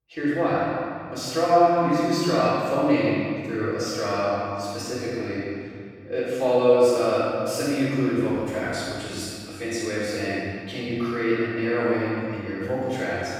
Here's why. A straw. Using a straw. Phonating through a straw specifically it follows uh, semi-occluded vocal tracts, which is a fancy way of saying can you create a narrowing in your vocal tract